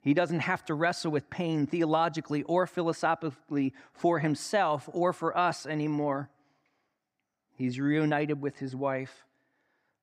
He doesn't have to wrestle with pain theologically or philosophically for himself or for us anymore. He's reunited with his wife.